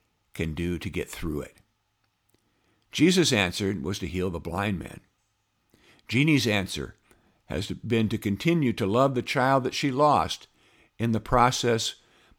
can do to get through it. Jesus' answer was to heal the blind man. Jeannie's answer. Has been to continue to love the child that she lost in the process,